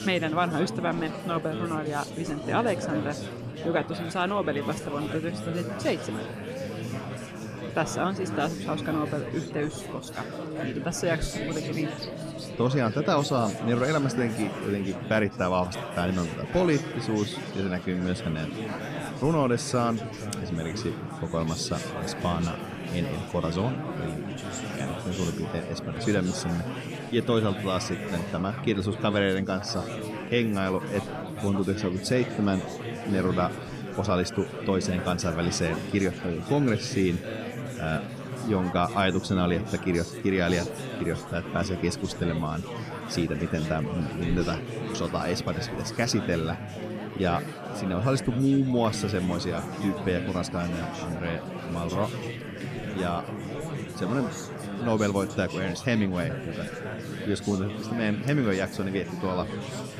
meidän vanha ystävämme Nobel-runoilija Vicente Aleksandre, joka tosin saa Nobelin vasta vuonna 1977. Tässä on siis taas yksi hauska Nobel-yhteys, koska niitä tässä jaksossa muutenkin riittää. Tosiaan tätä osaa Nerudan elämästä jotenkin värittää vahvasti tämä nimenomaan tämä poliittisuus, ja se näkyy myös hänen runoudessaan, esimerkiksi kokoelmassa Espana en el eli käännettyen suurin piirtein Espanjan sydämissämme. Ja toisaalta taas sitten tämä kirjallisuuskavereiden kanssa hengailu, että vuonna 1997 Neruda osallistui toiseen kansainväliseen kirjoittajien kongressiin, äh, jonka ajatuksena oli, että kirjoit- kirjailijat, kirjoittajat pääsee keskustelemaan siitä, miten, tämän, miten tätä niin kuin sotaa Espanjassa pitäisi käsitellä. Ja sinne osallistui muun muassa semmoisia tyyppejä kuin ranskalainen André Malro ja semmoinen Nobel-voittaja kuin Ernst Hemingway, joka, jos kuuntelitte sitten meidän hemingway jaksoni niin vietti tuolla